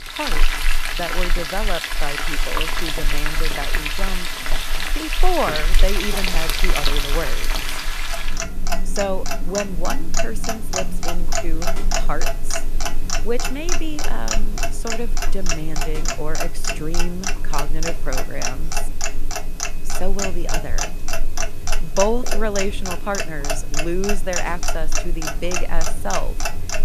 parts that were developed by people who demanded that we jump before they even had to utter the words. So when one person slips into parts, which may be um, sort of demanding or extreme cognitive programs, so will the other. Both relational partners lose their access to the big S self